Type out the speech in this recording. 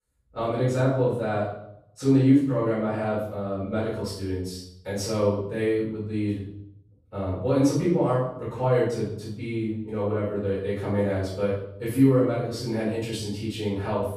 Um, an example of that. So in the youth program, I have uh, medical students, and so they would lead. Um, well, and so people aren't required to to be you know whatever they they come in as, but. If you were a medical student and had an interest in teaching health